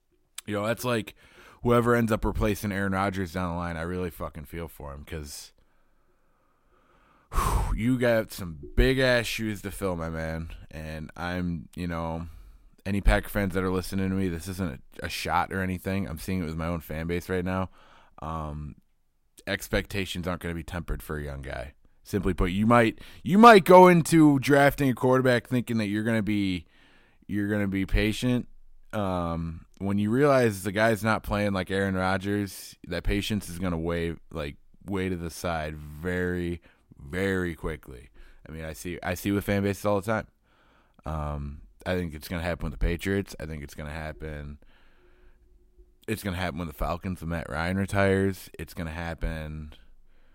You know, that's like whoever ends up replacing Aaron Rodgers down the line. I really fucking feel for him because. You got some big ass shoes to fill, my man. And I'm, you know, any pack fans that are listening to me, this isn't a, a shot or anything. I'm seeing it with my own fan base right now. Um, expectations aren't going to be tempered for a young guy. Simply put, you might you might go into drafting a quarterback thinking that you're going to be you're going to be patient. Um When you realize the guy's not playing like Aaron Rodgers, that patience is going to weigh like way to the side. Very very quickly. I mean I see I see with fan bases all the time. Um I think it's gonna happen with the Patriots. I think it's gonna happen it's gonna happen with the Falcons. When Matt Ryan retires, it's gonna happen